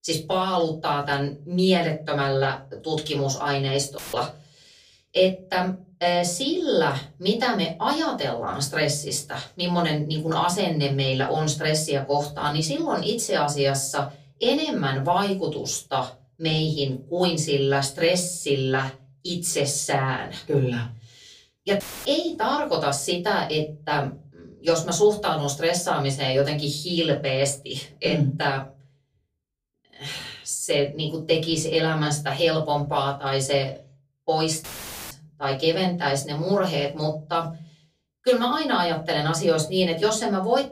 siis paaluttaa tämän mielettömällä tutkimusaineistolla, että sillä, mitä me ajatellaan stressistä, millainen asenne meillä on stressiä kohtaan, niin silloin itse asiassa enemmän vaikutusta meihin kuin sillä stressillä itsessään. Kyllä. Ja ei tarkoita sitä, että jos mä suhtaudun stressaamiseen jotenkin hilpeästi, mm. että se niin kuin tekisi elämästä helpompaa tai se poistaisi tai keventäisi ne murheet, mutta kyllä mä aina ajattelen asioista niin, että jos en mä voi